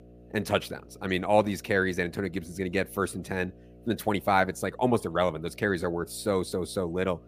and touchdowns. I mean, all these carries that Antonio Gibson's going to get first and ten and the twenty five. It's like almost irrelevant. Those carries are worth so so so little.